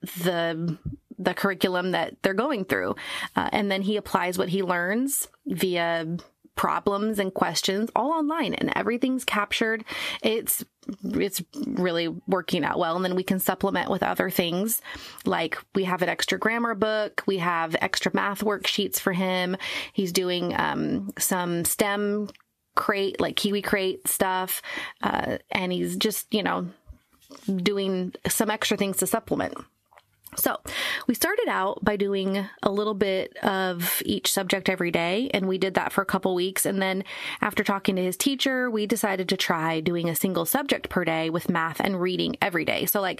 the the curriculum that they're going through, uh, and then he applies what he learns via problems and questions, all online, and everything's captured. It's it's really working out well, and then we can supplement with other things, like we have an extra grammar book, we have extra math worksheets for him. He's doing um, some STEM crate like Kiwi Crate stuff, uh, and he's just you know doing some extra things to supplement. So, we started out by doing a little bit of each subject every day and we did that for a couple weeks and then after talking to his teacher, we decided to try doing a single subject per day with math and reading every day. So